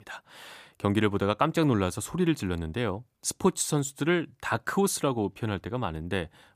경기를 보다가 깜짝 놀라서 소리를 질렀는데요. 스포츠 선수들을 다크호스라고 표현할 때가 많은데